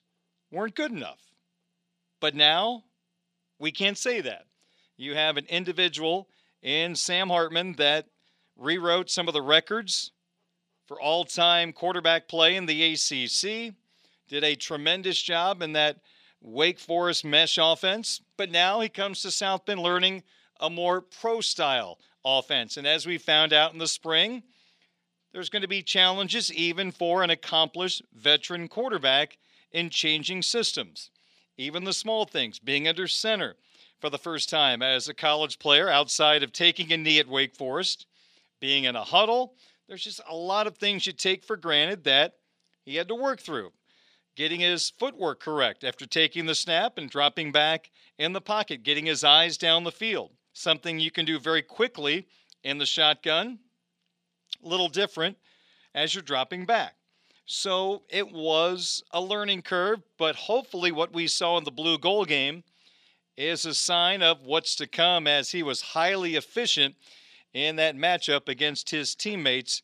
weren't good enough. But now we can't say that. You have an individual in Sam Hartman that rewrote some of the records for all time quarterback play in the ACC, did a tremendous job in that Wake Forest mesh offense. But now he comes to South Bend learning a more pro style offense. And as we found out in the spring, there's going to be challenges even for an accomplished veteran quarterback in changing systems. Even the small things, being under center for the first time as a college player outside of taking a knee at Wake Forest, being in a huddle, there's just a lot of things you take for granted that he had to work through. Getting his footwork correct after taking the snap and dropping back in the pocket, getting his eyes down the field, something you can do very quickly in the shotgun. Little different as you're dropping back. So it was a learning curve, but hopefully, what we saw in the blue goal game is a sign of what's to come as he was highly efficient in that matchup against his teammates